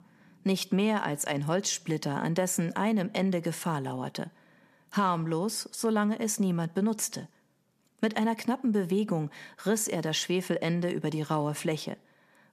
nicht mehr als ein Holzsplitter, an dessen einem Ende Gefahr lauerte. Harmlos, solange es niemand benutzte. Mit einer knappen Bewegung riß er das Schwefelende über die raue Fläche,